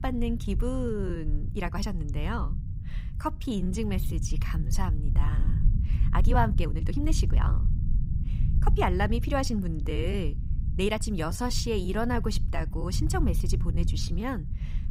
기분이라고 하셨는데요. 커피 인증 메시지 감사합니다. 아기와 함께 오늘도 힘내시고요. 커피 알람이 필요하신 분들 내일 아침 6시에 일어나고 싶다고 신청 메시지 보내주시면